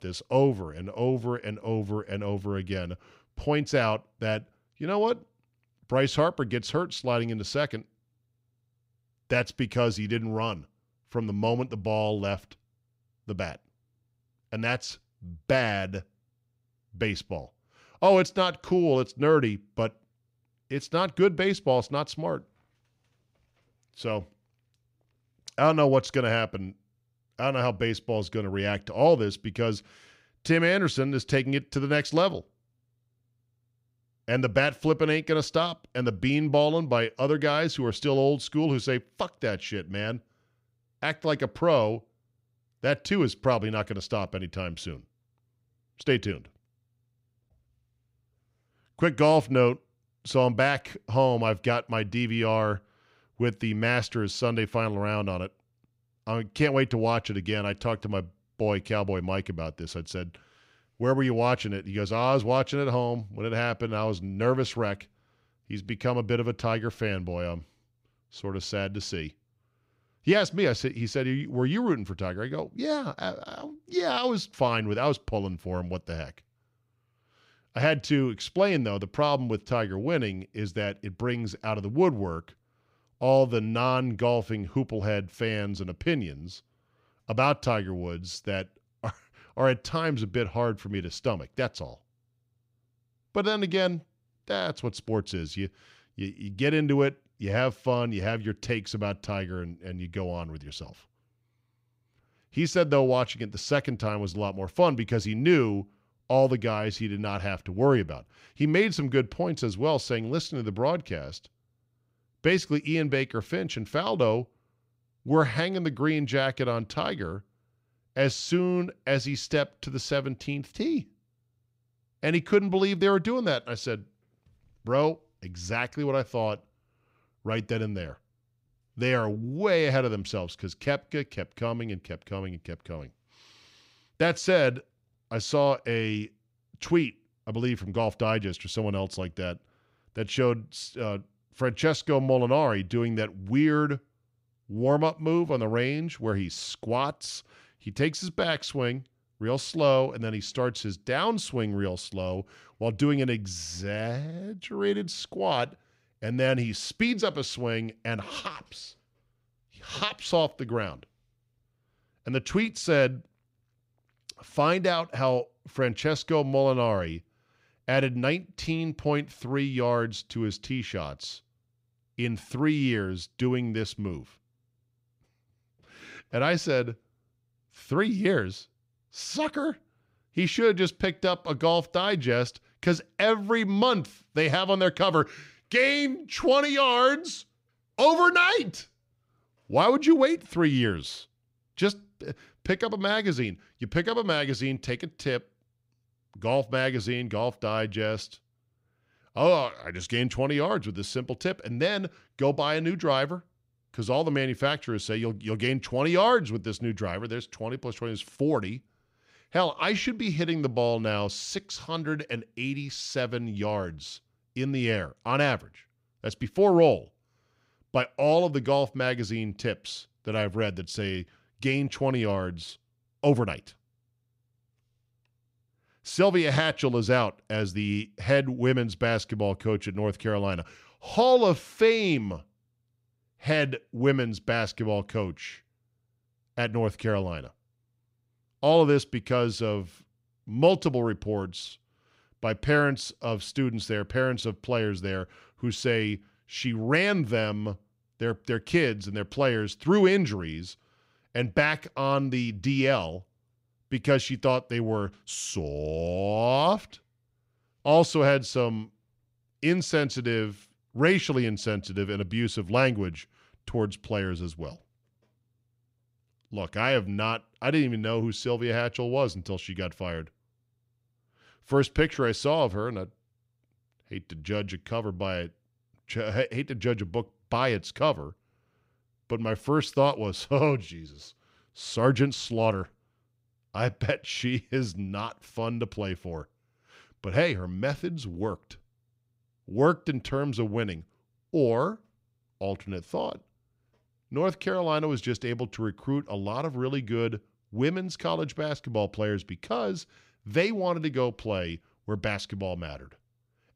this over and over and over and over again, points out that, you know what? Bryce Harper gets hurt sliding into second. That's because he didn't run from the moment the ball left the bat. And that's bad baseball. Oh, it's not cool, it's nerdy, but it's not good baseball. It's not smart. So I don't know what's going to happen. I don't know how baseball is going to react to all this because Tim Anderson is taking it to the next level. And the bat flipping ain't going to stop. And the beanballing by other guys who are still old school who say, fuck that shit, man. Act like a pro. That too is probably not going to stop anytime soon. Stay tuned. Quick golf note. So I'm back home. I've got my DVR with the masters sunday final round on it i can't wait to watch it again i talked to my boy cowboy mike about this i said where were you watching it he goes oh, i was watching it at home when it happened i was a nervous wreck he's become a bit of a tiger fanboy i'm sort of sad to see he asked me i said he said were you rooting for tiger i go yeah I, I, yeah i was fine with i was pulling for him what the heck i had to explain though the problem with tiger winning is that it brings out of the woodwork all the non-golfing hooplehead fans and opinions about Tiger Woods that are, are at times a bit hard for me to stomach. That's all. But then again, that's what sports is. You, you, you get into it, you have fun, you have your takes about Tiger, and, and you go on with yourself. He said, though, watching it the second time was a lot more fun because he knew all the guys he did not have to worry about. He made some good points as well, saying, "Listen to the broadcast... Basically, Ian Baker Finch and Faldo were hanging the green jacket on Tiger as soon as he stepped to the 17th tee, and he couldn't believe they were doing that. And I said, "Bro, exactly what I thought, right then and there. They are way ahead of themselves because Kepka kept coming and kept coming and kept coming." That said, I saw a tweet, I believe, from Golf Digest or someone else like that, that showed. Uh, Francesco Molinari doing that weird warm-up move on the range where he squats, he takes his backswing real slow, and then he starts his downswing real slow while doing an exaggerated squat, and then he speeds up a swing and hops, he hops off the ground. And the tweet said, "Find out how Francesco Molinari added nineteen point three yards to his tee shots." In three years doing this move. And I said, three years? Sucker. He should have just picked up a golf digest because every month they have on their cover, gain 20 yards overnight. Why would you wait three years? Just pick up a magazine. You pick up a magazine, take a tip, golf magazine, golf digest. Oh, I just gained 20 yards with this simple tip. And then go buy a new driver because all the manufacturers say you'll, you'll gain 20 yards with this new driver. There's 20 plus 20 is 40. Hell, I should be hitting the ball now 687 yards in the air on average. That's before roll by all of the golf magazine tips that I've read that say gain 20 yards overnight. Sylvia Hatchell is out as the head women's basketball coach at North Carolina. Hall of Fame head women's basketball coach at North Carolina. All of this because of multiple reports by parents of students there, parents of players there who say she ran them, their, their kids and their players, through injuries and back on the DL because she thought they were soft also had some insensitive racially insensitive and abusive language towards players as well look i have not i didn't even know who sylvia hatchell was until she got fired. first picture i saw of her and i hate to judge a cover by it ju- I hate to judge a book by its cover but my first thought was oh jesus sergeant slaughter. I bet she is not fun to play for. But hey, her methods worked. Worked in terms of winning. Or, alternate thought, North Carolina was just able to recruit a lot of really good women's college basketball players because they wanted to go play where basketball mattered.